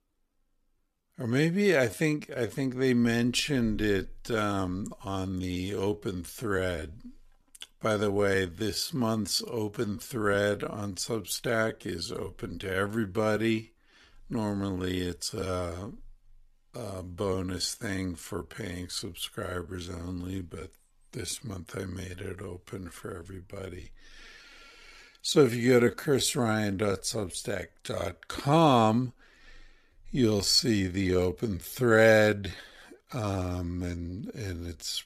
or maybe I think I think they mentioned it um, on the open thread. By the way, this month's open thread on Substack is open to everybody. Normally, it's a, a bonus thing for paying subscribers only, but this month I made it open for everybody. So, if you go to chrisryan.substack.com, you'll see the open thread, um, and and it's